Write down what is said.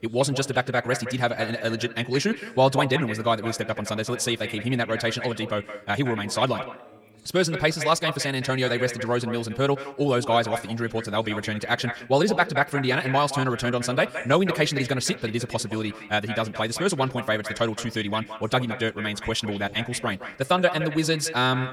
It wasn't just a back-to-back rest. He did have a, a, a legit ankle issue. While Dwayne Deadman was the guy that really stepped up on Sunday. So let's see if they keep him in that rotation. Oladipo, uh, he will remain sidelined. Spurs and the paces. Last game for San Antonio, they rested DeRozan, Mills, and Pirtle. All those guys are off the injury report, so they'll be returning to action. While it is a back to back for Indiana, and Miles Turner returned on Sunday, no indication that he's going to sit, but it is a possibility uh, that he doesn't play. The Spurs are one point favorites, the total 231, while Dougie McDirt remains questionable without ankle sprain. The Thunder and the Wizards, um,